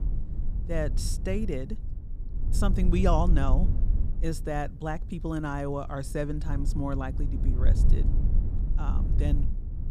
that stated something we all know is that black people in Iowa are seven times more likely to be arrested um, than.